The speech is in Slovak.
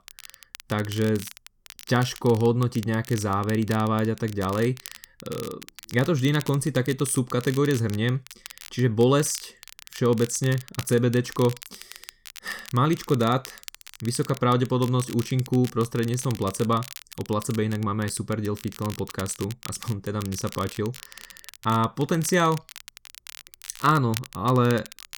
Takže ťažko hodnotiť nejaké závery, dávať a tak ďalej. Ja to vždy na konci takéto subkategórie zhrniem. Čiže bolesť všeobecne a CBDčko, maličko dát, vysoká pravdepodobnosť účinku prostredníctvom placeba. O placebe inak máme aj super diel Fitclan podcastu, aspoň teda mne sa páčil. A potenciál? Áno, ale